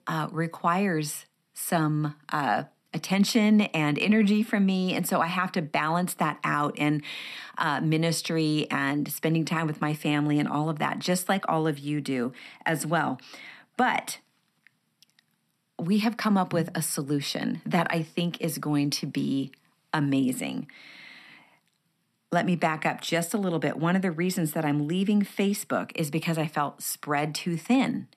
uh, requires some uh, attention and energy from me. And so I have to balance that out in uh, ministry and spending time with my family and all of that, just like all of you do as well. But we have come up with a solution that I think is going to be amazing. Let me back up just a little bit. One of the reasons that I'm leaving Facebook is because I felt spread too thin,